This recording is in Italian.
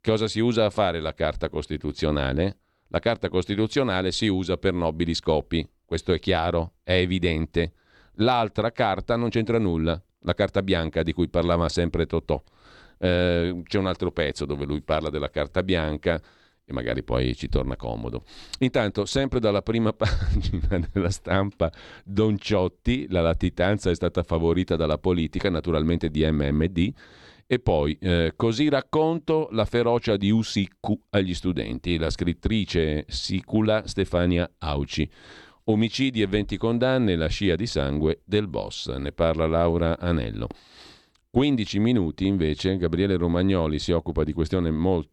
Cosa si usa a fare la carta costituzionale? La carta costituzionale si usa per nobili scopi, questo è chiaro, è evidente. L'altra carta non c'entra nulla, la carta bianca di cui parlava sempre Totò. Eh, c'è un altro pezzo dove lui parla della carta bianca. E magari poi ci torna comodo. Intanto, sempre dalla prima pagina della stampa, Don Ciotti, la latitanza è stata favorita dalla politica, naturalmente di MMD. E poi, eh, così racconto la ferocia di Usiccu agli studenti, la scrittrice Sicula Stefania Auci. Omicidi e venti condanne, la scia di sangue del boss, ne parla Laura Anello. 15 minuti invece, Gabriele Romagnoli si occupa di questione